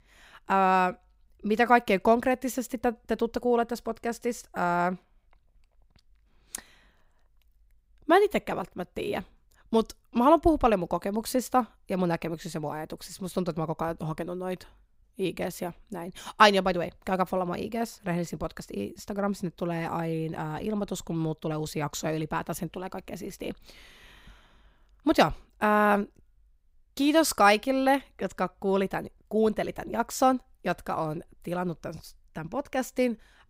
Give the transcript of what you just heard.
Uh, mitä kaikkea konkreettisesti te, te tuttu kuulee tässä podcastissa? Ää... mä en itsekään välttämättä tiedä. Mutta mä haluan puhua paljon mun kokemuksista ja mun näkemyksistä ja mun ajatuksista. Musta tuntuu, että mä koko ajan hakenut noita IGs ja näin. Aina ja by the way, käykää follow IGs, rehellisin podcast Instagram. Sinne tulee aina ää, ilmoitus, kun muut tulee uusi jaksoja ja ylipäätään sinne tulee kaikkea siistiä. Mut joo, ää... kiitos kaikille, jotka kuuntelivat tämän jakson jotka on tilannut tämän podcastin,